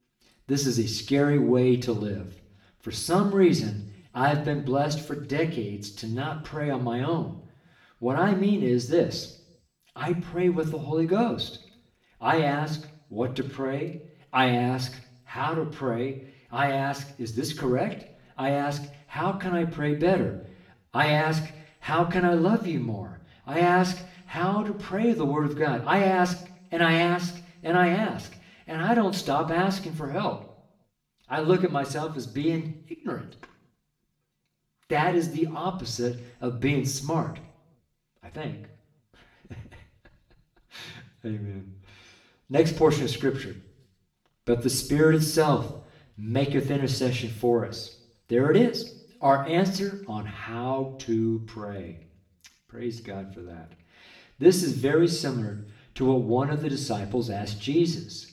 this is a scary way to live. For some reason, I've been blessed for decades to not pray on my own. What I mean is this I pray with the Holy Ghost. I ask what to pray, I ask how to pray, I ask, is this correct? I ask, how can I pray better? I ask, how can I love you more? I ask how to pray the Word of God. I ask and I ask and I ask. And I don't stop asking for help. I look at myself as being ignorant. That is the opposite of being smart, I think. Amen. Next portion of Scripture. But the Spirit itself maketh intercession for us. There it is our answer on how to pray. Praise God for that. This is very similar to what one of the disciples asked Jesus